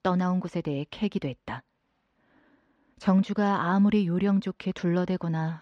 곳에 대해 캐기도 했다. 정주가 아무리 요령 좋게 둘러대거나